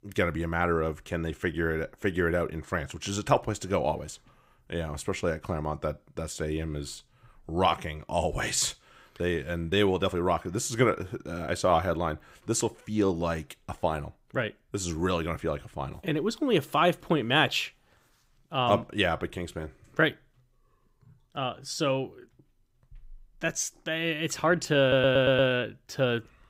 going to be a matter of can they figure it figure it out in France, which is a tough place to go always. Yeah, especially at Claremont, that that is rocking always. They and they will definitely rock it. This is gonna. Uh, I saw a headline. This will feel like a final. Right. This is really going to feel like a final. And it was only a five point match. Um, oh, yeah, but Kingsman. Right. Uh, so that's it's hard to to